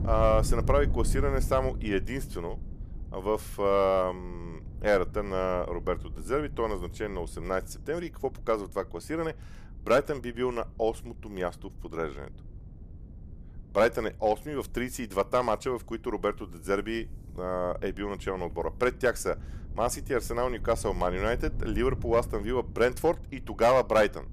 а, се направи класиране само и единствено в а, м- ерата на Роберто Дезерби? Той е назначен на 18 септември. И какво показва това класиране? Брайтън би бил на 8-то място в подреждането. Брайтън е 8 в 32-та мача, в които Роберто Дезерби е бил начал на отбора. Пред тях са Мансити арсенални Арсенал, Ньюкасъл, Ман Юнайтед, Ливърпул, Астън Вила, Брентфорд и тогава Брайтън.